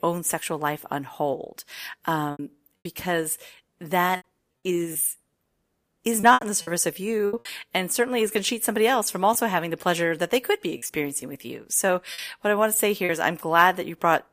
own sexual life on hold. Um, because that is is not in the service of you and certainly is going to cheat somebody else from also having the pleasure that they could be experiencing with you. So what I want to say here is I'm glad that you brought